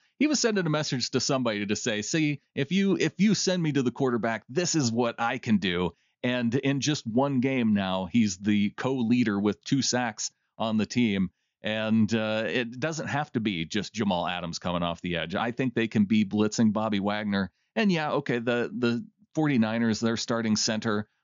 He was sending a message to somebody to say, see, if you if you send me to the quarterback, this is what I can do. And in just one game now, he's the co-leader with two sacks on the team. And uh, it doesn't have to be just Jamal Adams coming off the edge. I think they can be blitzing Bobby Wagner. And yeah, OK, the the 49ers, they're starting center